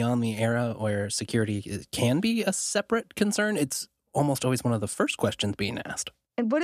the era where security can be a separate concern. It's almost always one of the first questions being asked. And one